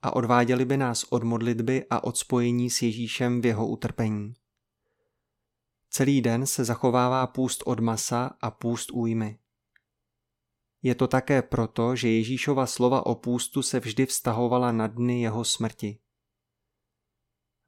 a odváděly by nás od modlitby a od spojení s Ježíšem v jeho utrpení. Celý den se zachovává půst od masa a půst újmy. Je to také proto, že Ježíšova slova o půstu se vždy vztahovala na dny jeho smrti.